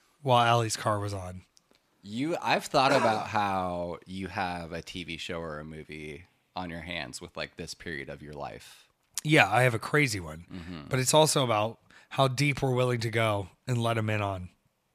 while Ali's car was on you i've thought about how you have a tv show or a movie on your hands with like this period of your life yeah i have a crazy one mm-hmm. but it's also about how deep we're willing to go and let them in on